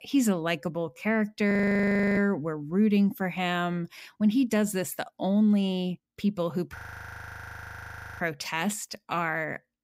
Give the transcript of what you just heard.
he's a likable character we're rooting for him when he does this the only people who protest are